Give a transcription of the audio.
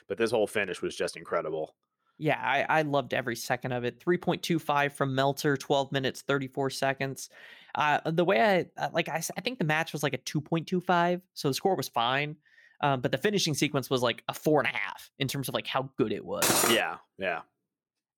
But this whole finish was just incredible. Yeah, I, I loved every second of it. 3.25 from Melter, 12 minutes, 34 seconds. Uh, the way I like, I, I think the match was like a 2.25. So the score was fine. Um, but the finishing sequence was like a four and a half in terms of like how good it was. Yeah. Yeah.